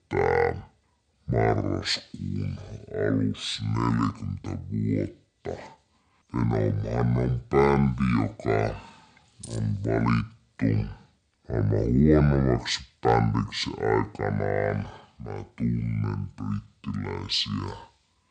marraskuun alussa 40 vuotta. Venomhan on bändi, joka on valittu maailman huonommaksi bändiksi aikanaan. Mä tunnen brittiläisiä